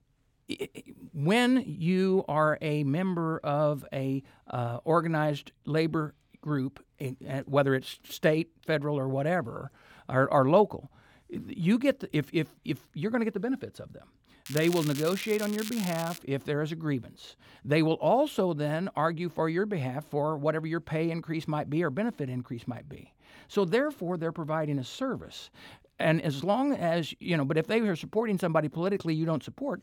when you are a member of a uh, organized labor group, whether it's state, federal, or whatever, or, or local, you get the, if, if if you're going to get the benefits of them, they will negotiate on your behalf if there is a grievance. They will also then argue for your behalf for whatever your pay increase might be or benefit increase might be. So therefore, they're providing a service and as long as you know but if they are supporting somebody politically you don't support